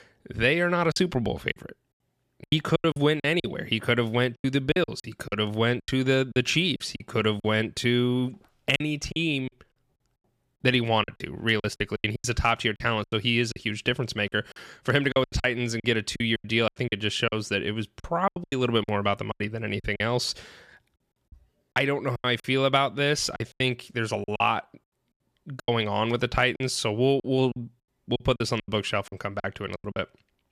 they are not a Super Bowl favorite. He could have went anywhere. He could have went to the Bills. He could have went to the the Chiefs. He could have went to any team that he wanted to realistically, and he's a top-tier talent, so he is a huge difference maker. For him to go with the Titans and get a two-year deal, I think it just shows that it was probably a little bit more about the money than anything else. I don't know how I feel about this. I think there's a lot going on with the Titans. So we'll we'll we'll put this on the bookshelf and come back to it in a little bit.